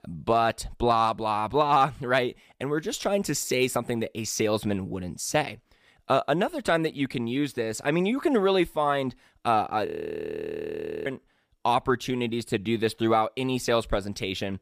but blah, blah, blah, right? And we're just trying to say something that a salesman wouldn't say. Uh, another time that you can use this, I mean, you can really find uh, a, different opportunities to do this throughout any sales presentation